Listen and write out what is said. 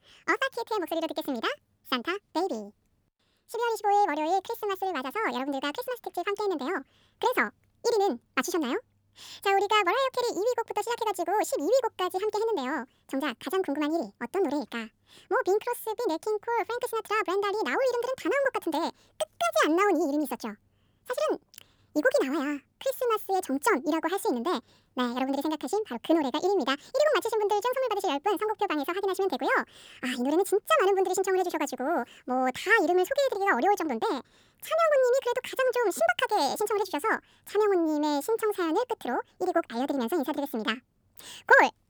어사키트의 목소리로 듣겠습니다. 산타 베이비. 12월 25일 월요일 크리스마스를 맞아서 여러분들과 크리스마스 특집 함께 했는데요. 그래서 1위는 맞추셨나요? 자, 우리가 머라이어 캐리 2위 곡부터 시작해 가지고 12위 곡까지 함께 했는데요. 정작 가장 궁금한 1위 어떤 노래일까? 뭐 빈크로스비, 네킹콜 프랭크 시나트라, 브랜다리 나올 이름들은 다 나온 것 같은데 끝까지 안 나온 이 이름이 있었죠. 사실은 이 곡이 나와야 크리스마스의 정점이라고 할수 있는데, 네, 여러분들이 생각하신 바로 그 노래가 1위입니다. 1위 곡맞치신 분들 중 선물 받으실 10분 선곡표 방에서 확인하시면 되고요. 아, 이 노래는 진짜 많은 분들이 신청을 해 주셔 가지고, 뭐, 다 이름을 소개해 드리기가 어려울 정도인데, 차명호 님이 그래도 가장 좀 신박하게 신청을 해 주셔서, 차명훈님의 신청사연을 끝으로 1위곡 알려드리면서 인사드리겠습니다. 골!